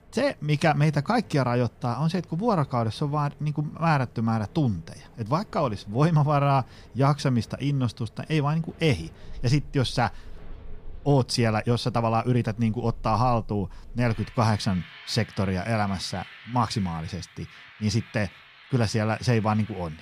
se mikä meitä kaikkia rajoittaa on se, että kun vuorokaudessa on vaan niin määrätty määrä tunteja, että vaikka olisi voimavaraa, jaksamista, innostusta, ei vaan niin ehi ja sitten jos sä Oot siellä, jos sä tavallaan yrität niin kuin ottaa haltuun 48 sektoria elämässä maksimaalisesti, niin sitten kyllä siellä se ei vaan niin kuin